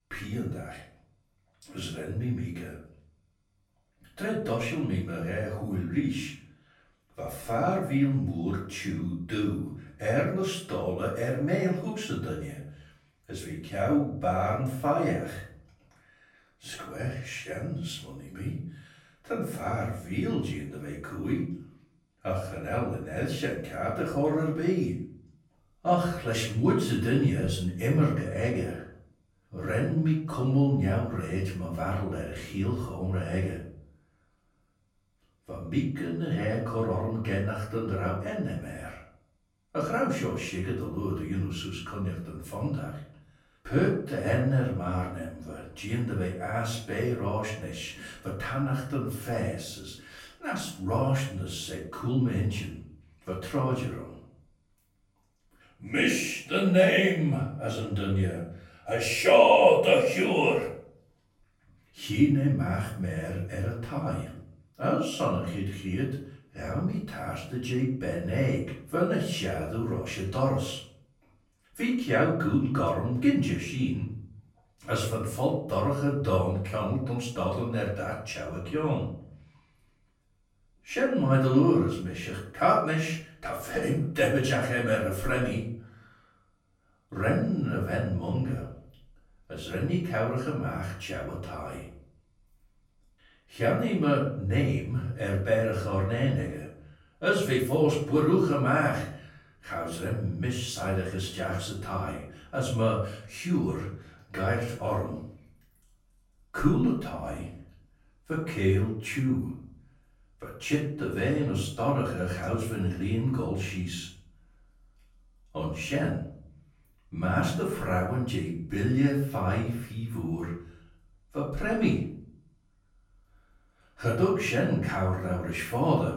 pien dag, ren me meker. Treeddoschel me me wat far wil moer tjoe ernestole er meilhoekse dunje, als we kou barn faiach. «Skwech, Sian, s'monnie mie, ta'n faar viel djien d'vae de Ach, enel, en eet Sian katech oor erbij? Ach, les moedse dunia is een immerke ege. Ren mi kummel njauw reet me varl er i'n chiel chomre Va'n mikken a gea kororm genacht aan ene meer. Ach, rauw sio'n de loer de oos soos Put de enner marnem voor gien de wee aas bay roosnesch voor nas en feces naast roosnesch eg coolmäntchen voor trogerum. Misch de name, as in dunje, as shaw de huur. Hine ne mer er a taai, als sonne gid geert, de j beneg, egg voor na shaduw roosje wie kiaw gorm, gindje sien, as van folt dorreche daan kionelt ons doden ner dag tjouwe kion. Sien mij de loer as mis, ta feim debidjak hem eraf remi. ven munga, as rennie koure maag tjouwe taai. Hiannie me neem erberichorneen ega, as vee foos buiruche maag, Gouds rem misseidige stachse taai... ...as me huur geert arm. Koele de tij, kale chew, voor chit de veen, voor van green gold schies. En Shen, maas de vrouwen, je billie, fai fivur... voer, premie. Hadug Shen kouder vader,